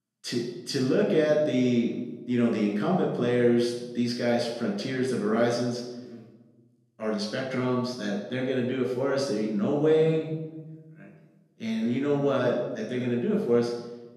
to to look at the you know the incumbent players, these guys, frontiers, the verizons, mm-hmm. or the spectrums that they're going to do it for us. There ain't no way. Right. Right. and you know right. what? That they're yeah. going to do it for us